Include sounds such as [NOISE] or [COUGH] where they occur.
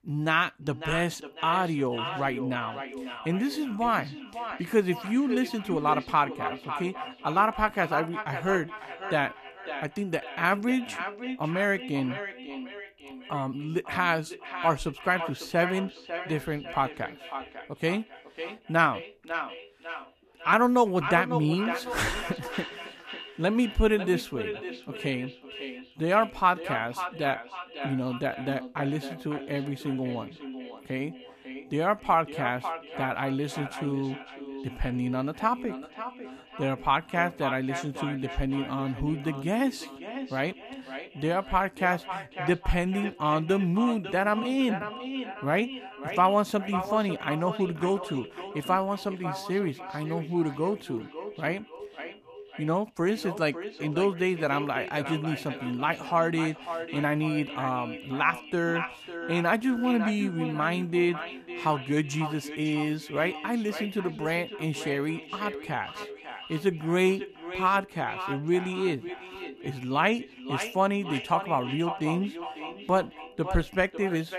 not the best audio right now, and this is why, because if you listen to a lot of podcasts, okay, a lot of podcasts, I re- I heard that I think the average American um has are subscribed to seven different podcasts, okay. Now, I don't know what that means. [LAUGHS] Let me put it this way. Okay. There are podcasts that, you know, that, that I listen to every single one. Okay? There are podcasts that I listen to depending on the topic. There are podcasts that I listen to depending on who the guest, right? There are podcasts depending on the mood that I'm in, right? If I want something funny, I know who to go to. If I want something serious, I know who to go to, right? You know, for instance, like in those days that I'm like, I just need something lighthearted and I need um laughter, and I just want to be reminded how good Jesus is, right? I listen to the Brand and Sherry podcast. It's a great podcast. It really is. It's light. It's funny. They talk about real things, but the perspective is